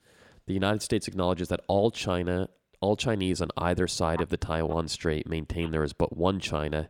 the United States acknowledges that all China, all Chinese on either side of the Taiwan Strait, maintain there is but one China,